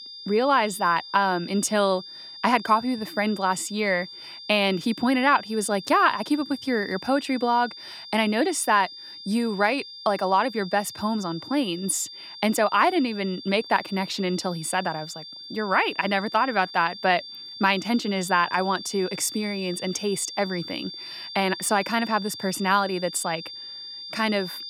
realize that um, until. I had coffee with a friend last year and he pointed out he was like, "Yeah, I keep up with your your poetry blog and I noticed that you write like a lot of your best poems on planes." And so I didn't even make that connection until he said that. I was like, "You're right. I never thought about that, but my intention is that I want to experience and taste everything." And so I kind of have this personality that's like Kind of